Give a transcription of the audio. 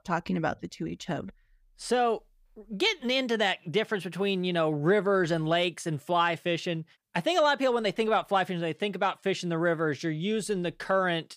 talking about the 2 each hub. So getting into that difference between, you know, rivers and lakes and fly fishing, I think a lot of people, when they think about fly fishing, they think about fishing the rivers. You're using the current